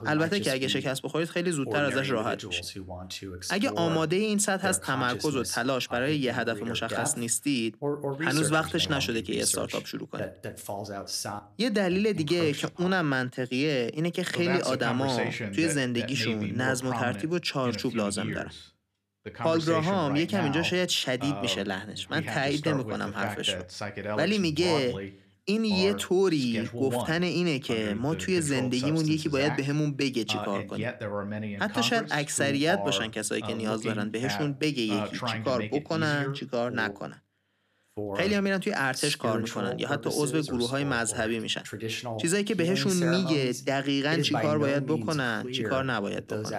البته که اگه شکست بخورید خیلی زودتر ازش راحت میشید اگه آماده این سطح از تمرکز و تلاش برای یه هدف مشخص نیستید هنوز وقتش نشده که یه استارتاپ شروع کنید یه دلیل دیگه که اونم منطقیه اینه که خیلی آدما توی زندگیشون نظم و ترتیب و چارچوب لازم دارن پال گراهام یکم اینجا شاید شدید میشه لحنش من تایید نمیکنم حرفش رو ولی میگه این یه طوری گفتن اینه که ما توی زندگیمون یکی باید به همون بگه چی کار کنیم. حتی شاید اکثریت باشن کسایی که نیاز دارن بهشون بگه یکی چی کار بکنن چی کار نکنن. خیلی میرن توی ارتش کار میکنن یا حتی عضو گروه های مذهبی میشن. چیزایی که بهشون میگه دقیقا چی کار باید بکنن چی کار نباید